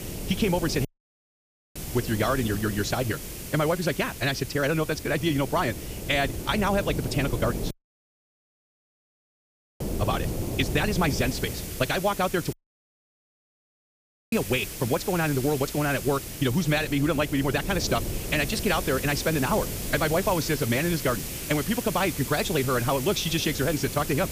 He came over and said, "Hey, stuff with your yard and your your, your side here?" And my wife was like, "Yeah," and I said, "Tara, I don't know if that's a good idea, you know, Brian." And I now have like the botanical gardens, know about it. Is that is my zen space? Like I walk out there to me away from what's going on in the world, what's going on at work, you know, who's mad at me, who doesn't like me anymore, that kind of stuff. And I just get out there and I spend an hour. And my wife always says a man in his garden. And when people come by and congratulate her on how it looks, she just shakes her head and said, "Talk to him.